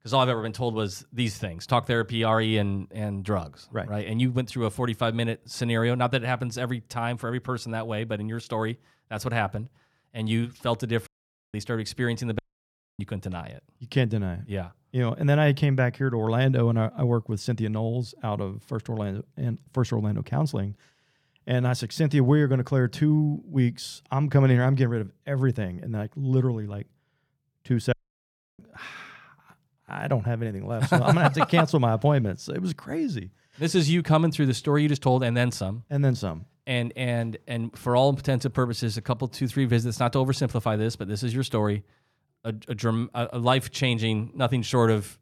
all I've ever been told was these things talk therapy, RE, and, and drugs, right? Right. And you went through a 45 minute scenario. Not that it happens every time for every person that way, but in your story, that's what happened. And you felt the difference immediately, started experiencing the benefits and you couldn't deny it. You can't deny it. Yeah. You know, and then I came back here to Orlando, and I, I work with Cynthia Knowles out of First Orlando and First Orlando Counseling. And I said, Cynthia, we are going to clear two weeks. I'm coming in here. I'm getting rid of everything. And then like literally, like two sessions like, ah, I don't have anything left. So I'm going to have to cancel my appointments. It was crazy. This is you coming through the story you just told, and then some, and then some, and and and for all intents and purposes, a couple two three visits. Not to oversimplify this, but this is your story. A, a a life changing, nothing short of.